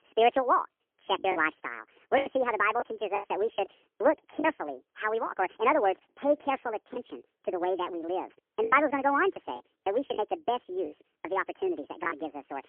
spiritual walk check your lifestyle we're going to see how the bible teaches us that we should look carefully how we walk, or in other words, pay careful attention to the way that we live. And the Bible is going to go on to say that we should make the best use of the opportunities that God gives us, or